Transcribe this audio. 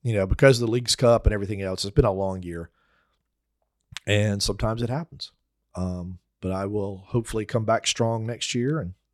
you know, because of the League's Cup and everything else, it's been a long year. And sometimes it happens. Um but I will hopefully come back strong next year and,